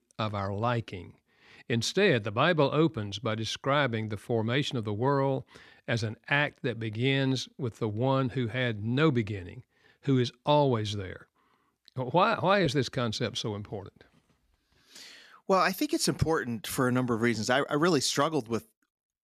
of our liking. Instead, the Bible opens by describing the formation of the world as an act that begins with the one who had no beginning, who is always there. Why? Why is this concept so important? Well, I think it's important for a number of reasons. I, I really struggled with